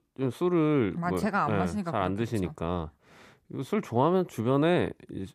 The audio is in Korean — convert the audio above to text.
술을 잘안 아, 뭐, 네, 드시니까. 술 좋아하면 주변에